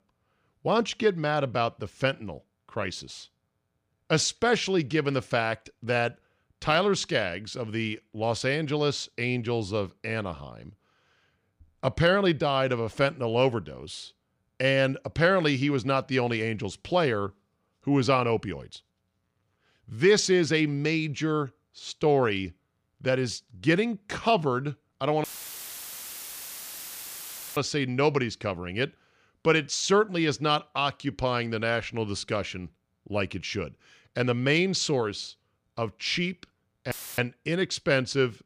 why don't you get mad about the fentanyl crisis especially given the fact that tyler skaggs of the los angeles angels of anaheim apparently died of a fentanyl overdose and apparently he was not the only angels player who was on opioids. this is a major. Story that is getting covered. I don't want to say nobody's covering it, but it certainly is not occupying the national discussion like it should. And the main source of cheap and inexpensive